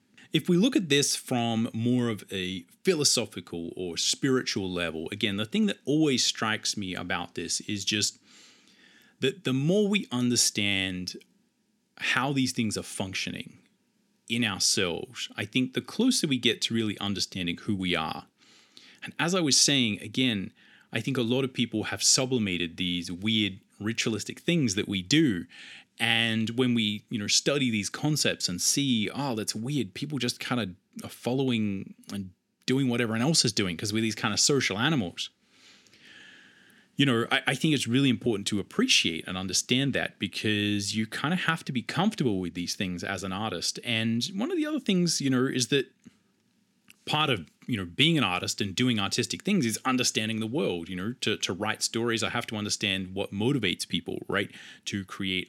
If we look at this from more of a philosophical or spiritual level, again, the thing that always strikes me about this is just that the more we understand how these things are functioning in ourselves, I think the closer we get to really understanding who we are. And as I was saying, again, I think a lot of people have sublimated these weird ritualistic things that we do and when we you know study these concepts and see oh that's weird people just kind of are following and doing what everyone else is doing because we're these kind of social animals you know I, I think it's really important to appreciate and understand that because you kind of have to be comfortable with these things as an artist and one of the other things you know is that part of you know, being an artist and doing artistic things is understanding the world. You know, to, to write stories, I have to understand what motivates people, right? To create